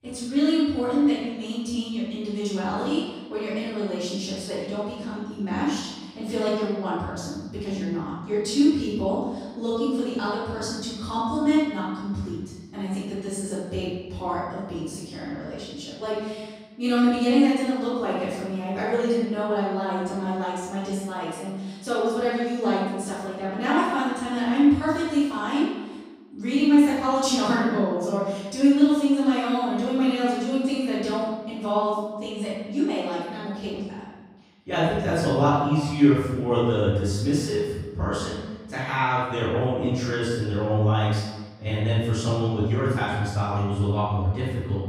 It's really important that you maintain your individuality when you're in a relationship so that you don't become enmeshed and feel like you're one person because you're not. You're two people looking for the other person to complement not complete and i think that this is a big part of being secure in a relationship like you know in the beginning that didn't look like it for me I, I really didn't know what i liked or my likes my dislikes and so it was whatever you liked and stuff like that but now i find the time that i'm perfectly fine reading my psychology articles or doing little things on my own or doing my nails or doing things that don't involve things that you may like and i'm okay with that yeah i think that's a lot easier for the dismissive person to have their own interests and their own likes and then for someone with your attachment style it was a lot more difficult